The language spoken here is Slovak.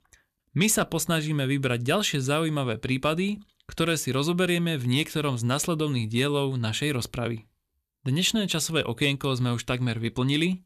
My sa posnažíme vybrať ďalšie zaujímavé prípady, ktoré si rozoberieme v niektorom z nasledovných dielov našej rozpravy. Dnešné časové okienko sme už takmer vyplnili,